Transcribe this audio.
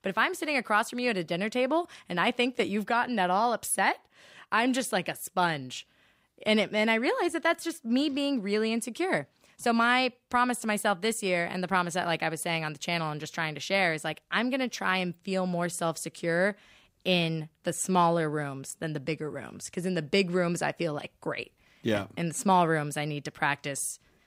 but if i'm sitting across from you at a dinner table and i think that you've gotten at all upset i'm just like a sponge and it, and I realized that that's just me being really insecure. So my promise to myself this year and the promise that like I was saying on the channel and just trying to share is like I'm going to try and feel more self-secure in the smaller rooms than the bigger rooms because in the big rooms I feel like great. Yeah. In, in the small rooms I need to practice